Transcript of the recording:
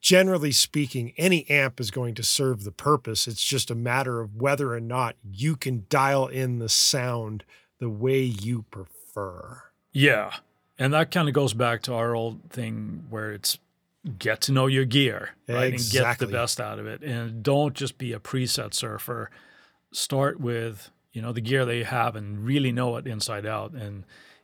generally speaking any amp is going to serve the purpose it's just a matter of whether or not you can dial in the sound the way you prefer yeah and that kind of goes back to our old thing where it's get to know your gear right exactly. and get the best out of it and don't just be a preset surfer start with you know, the gear that you have and really know it inside out. And